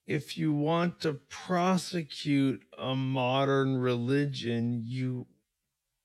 If you want to prosecute a modern religion, you